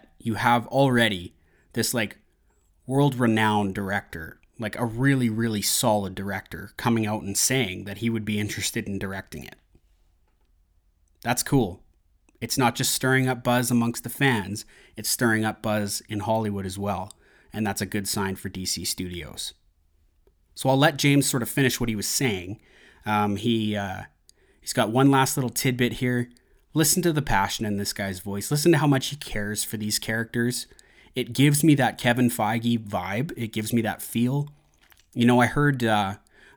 you have already this, like, world renowned director, like a really, really solid director coming out and saying that he would be interested in directing it. That's cool. It's not just stirring up buzz amongst the fans, it's stirring up buzz in Hollywood as well. And that's a good sign for DC Studios. So I'll let James sort of finish what he was saying. Um, he, uh, he's got one last little tidbit here. Listen to the passion in this guy's voice, listen to how much he cares for these characters. It gives me that Kevin Feige vibe, it gives me that feel. You know, I heard uh,